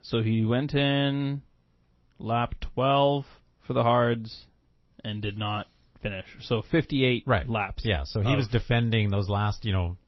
So he went in lap twelve for the hards and did not finish. So fifty eight right. laps. Yeah, so he was defending those last, you know.